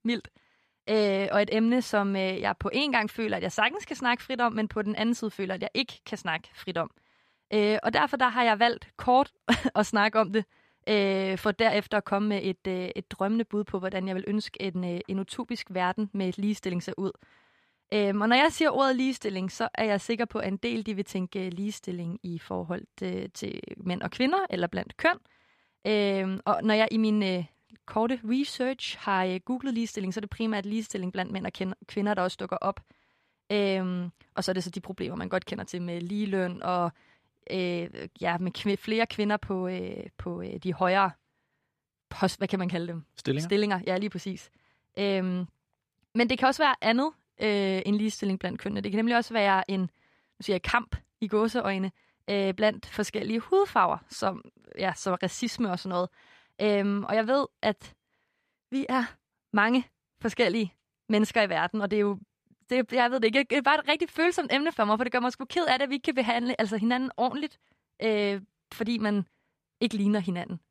mildt. Og et emne, som jeg på en gang føler, at jeg sagtens kan snakke frit om, men på den anden side føler, at jeg ikke kan snakke frit om. Og derfor der har jeg valgt kort at snakke om det, for derefter at komme med et, et drømmende bud på, hvordan jeg vil ønske en, en utopisk verden med et ligestilling ser ud. Øhm, og når jeg siger ordet ligestilling, så er jeg sikker på, at en del de vil tænke ligestilling i forhold til, til mænd og kvinder eller blandt køn. Øhm, og når jeg i min korte research har googlet ligestilling, så er det primært ligestilling blandt mænd og kvinder, der også dukker op. Øhm, og så er det så de problemer, man godt kender til med ligeløn og... Øh, ja med kv- flere kvinder på øh, på øh, de højere post- hvad kan man kalde dem stillinger stillinger ja lige præcis øh, men det kan også være andet øh, en ligestilling blandt kvinder det kan nemlig også være en måske, kamp i Gøteborgene øh, blandt forskellige hudfarver som ja så racisme og sådan noget øh, og jeg ved at vi er mange forskellige mennesker i verden og det er jo jeg ved det, ikke. det er bare et rigtig følsomt emne for mig, for det gør mig sgu ked af, det, at vi ikke kan behandle altså hinanden ordentligt, øh, fordi man ikke ligner hinanden,